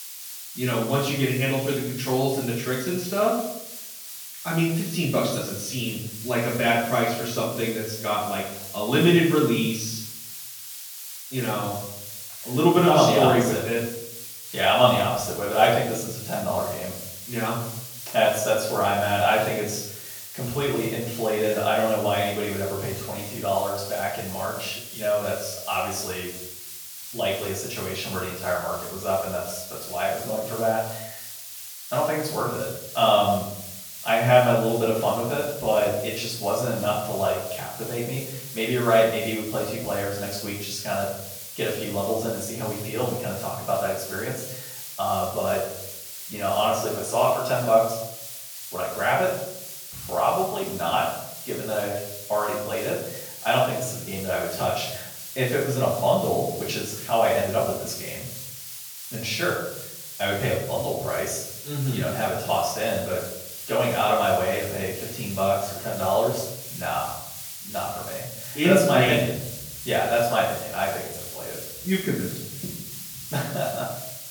you know, once you get a handle for the controls and the tricks and stuff, I mean, 15 bucks doesn't seem like a bad price for something that's got like a limited release, you know, a little bit of I'm a story with it. Yeah, I'm on the opposite way, but I think this is a $10 game. Yeah. That's that's where I'm at. I think it's completely inflated. I don't know why anybody would ever pay $22 back in March, you know, that's obviously likely a situation where the entire market was up and that's that's why it was going for that. I don't think it's worth it. Um I had my little bit of fun with it, but it just wasn't enough to like captivate me. Maybe you're right. Maybe we play two players next week just kind of get a few levels in and see how we feel and we kind of talk about that experience. Uh but you know honestly if i saw it for 10 bucks would i grab it probably not given that i've already played it i don't think this is a game that i would touch if it was in a bundle which is how i ended up with this game then sure i would pay a bundle price mm-hmm. you know and have it tossed in but going out of my way to pay 15 bucks or 10 dollars nah not for me that's my opinion yeah that's my opinion i think it's inflated you've convinced me